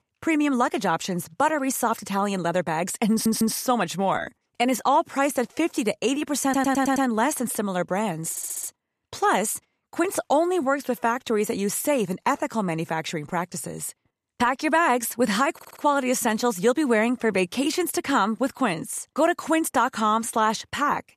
premium luggage options, buttery soft Italian leather bags, and so much more. And is all priced at fifty to eighty percent less than similar brands. Plus, Quince only works with factories that use safe and ethical manufacturing practices. Pack your bags with high-quality essentials you'll be wearing for vacations to come with Quince. Go to quince.com/pack